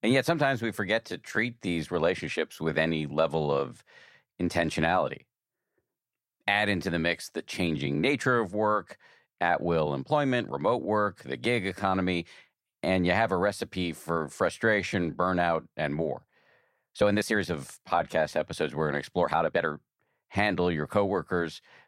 And yet sometimes we forget to treat these relationships with any level of intentionality. Add into the mix the changing nature of work, at will employment, remote work, the gig economy. And you have a recipe for frustration, burnout, and more. So, in this series of podcast episodes, we're going to explore how to better handle your coworkers,